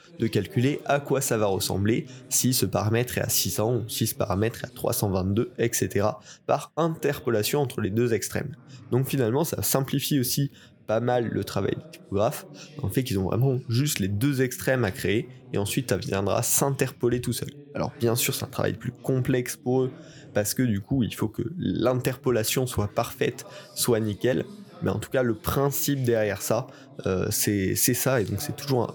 de calculer à quoi ça va ressembler si ce paramètre est à 600 ou si ce paramètre est à 322, etc. par interpolation entre les deux extrêmes. Donc finalement, ça simplifie aussi pas mal le travail des typographes, dans le fait qu'ils ont vraiment juste les deux extrêmes à créer, et ensuite ça viendra s'interpoler tout seul. Alors bien sûr, c'est un travail plus complexe pour eux, parce que du coup il faut que l'interpolation soit parfaite, soit nickel. Mais en tout cas, le principe derrière ça, euh, c'est, c'est ça. Et donc, c'est toujours,